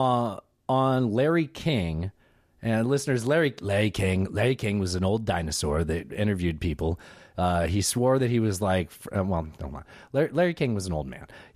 on Larry King. And listeners, Larry, Larry King Larry King was an old dinosaur that interviewed people. Uh, he swore that he was like, well, don't mind. Larry, Larry King was an old man.